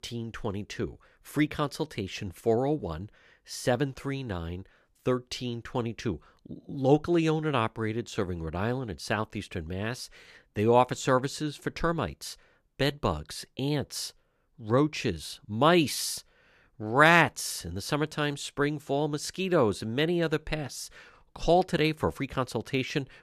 Free consultation, 401 739 1322. Locally owned and operated, serving Rhode Island and southeastern Mass. They offer services for termites, bed bugs, ants, roaches, mice, rats, in the summertime, spring, fall, mosquitoes, and many other pests. Call today for a free consultation,